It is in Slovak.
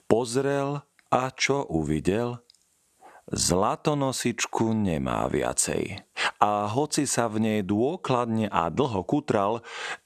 pozrel a čo uvidel? Zlatonosičku nemá viacej. A hoci sa v nej dôkladne a dlho kutral,